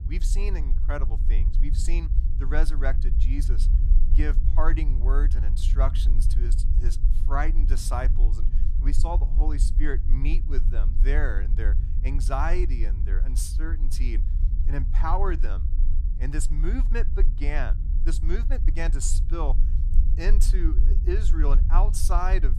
we've seen incredible things. We've seen the resurrected Jesus give parting words and instructions to his his frightened disciples and we saw the Holy Spirit meet with them there and their anxiety and their uncertainty and, and empower them and this movement began this movement began to spill, into Israel and outside of